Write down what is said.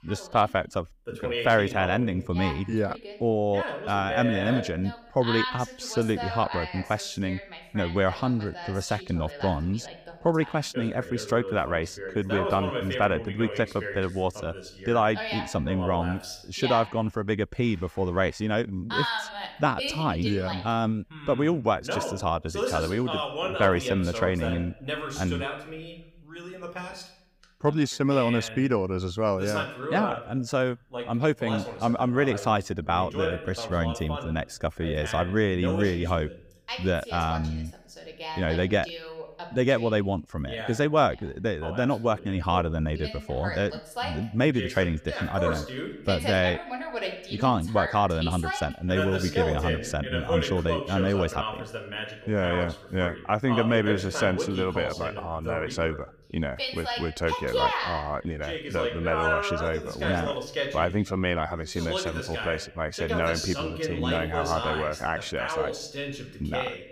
this is perfect I've got fairy tale ending for me yeah or uh, emily and imogen probably absolutely heartbroken questioning you know we're a hundredth of a second off bronze probably questioning every stroke of that race could we have done things better did we clip a bit of water did i eat something wrong should i've gone for a bigger pee before the race you know it's that tight yeah um but we all worked just as hard as each other we all did very similar training and and lived it probably similar day. on their speed orders as well yeah yeah and so i'm hoping i'm, I'm really excited about the british rowing team for the next couple of years i really really hope that um you know they get they get what they want from it because they work they, they're not working any harder than they did before that maybe the training is different i don't know but they're you can't work harder than one hundred percent, and they will be giving one hundred percent. And I'm sure they, and they always have been. Yeah, yeah, yeah. I think that maybe it was a sense a little bit of like, oh, no, it's over. You know, with with Tokyo, like, ah, oh, you know, the the medal rush is over. Or whatever. No. But I think for me, like having seen those seven fourth places, like I said, knowing people in the team, knowing how hard they work, actually, I was like, nah,